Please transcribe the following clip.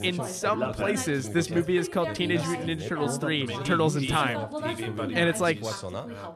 in some places, this movie is called Teenage Mutant Ninja Turtles 3 Turtles in Time. And it's like,